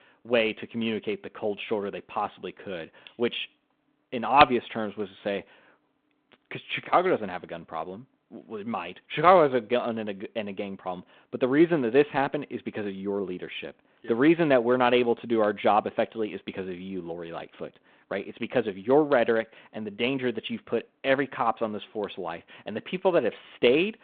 way to communicate the cold shoulder they possibly could, which in obvious terms was to say. Because Chicago doesn't have a gun problem, well, it might. Chicago has a gun and a, and a gang problem. But the reason that this happened is because of your leadership. Yeah. The reason that we're not able to do our job effectively is because of you, Lori Lightfoot, right? It's because of your rhetoric and the danger that you've put every cops on this force life. And the people that have stayed